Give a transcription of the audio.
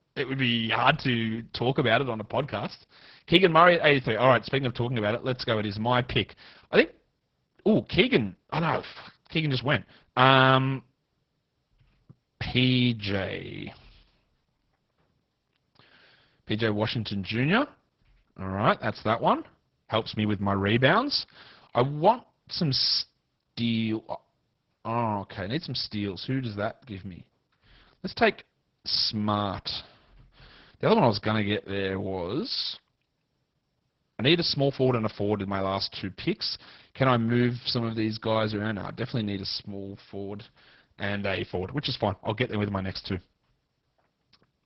It would be hard to talk about it on a podcast. Keegan Murray at 83. All right, speaking of talking about it, let's go. It is my pick. I think, Oh, Keegan. Oh, no. Fuck. Keegan just went. Um PJ. PJ Washington Jr. Alright, that's that one. Helps me with my rebounds. I want some steel. Oh, okay, I need some steals. Who does that give me? Let's take Smart. The other one I was gonna get there was I need a small forward and a forward in my last two picks. Can I move some of these guys around? No, I definitely need a small forward and a forward, which is fine. I'll get them with my next two.